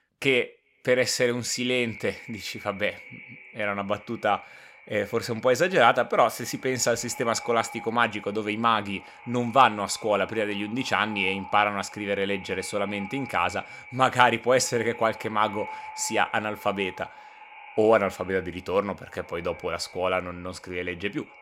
Che per essere un silente dici, vabbè, era una battuta... Eh, forse un po' esagerata, però, se si pensa al sistema scolastico magico dove i maghi non vanno a scuola prima degli 11 anni e imparano a scrivere e leggere solamente in casa, magari può essere che qualche mago sia analfabeta o analfabeta di ritorno perché poi dopo la scuola non, non scrive e legge più.